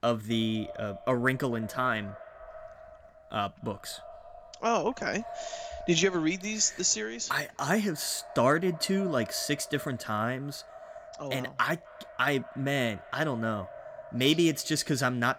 of the uh, a wrinkle in time uh, books oh okay did you ever read these the series i i have started to like six different times oh, and wow. i i man i don't know maybe it's just because i'm not